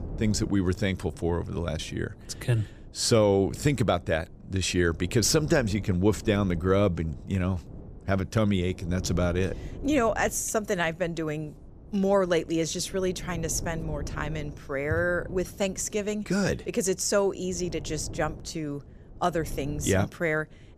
things that we were thankful for over the last year. That's good. so think about that this year because sometimes you can woof down the grub and you know have a tummy ache, and that's about it. you know that's something I've been doing more lately is just really trying to spend more time in prayer with thanksgiving. Good because it's so easy to just jump to other things yeah. in prayer,